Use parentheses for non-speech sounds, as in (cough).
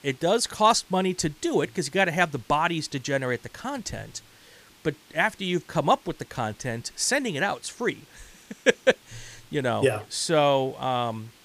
it does cost money to do it because you got to have the bodies to generate the content. But after you've come up with the content, sending it out is free. (laughs) (laughs) you know yeah. so um